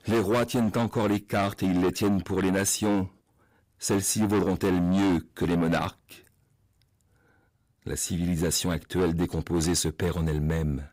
Les rois tiennent encore les cartes et ils les tiennent pour les nations. Celles-ci vaudront-elles mieux que les monarques la civilisation actuelle décomposée se perd en elle-même.